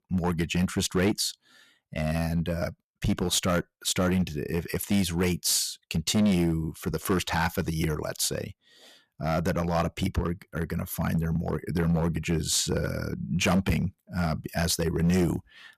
mortgage interest rates and uh, people start starting to if, if these rates continue for the first half of the year let's say uh, that a lot of people are, are going to find their mor- their mortgages uh, jumping uh, as they renew uh,